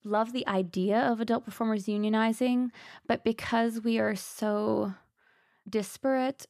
love the idea of adult performers unionizing, but because we are so disparate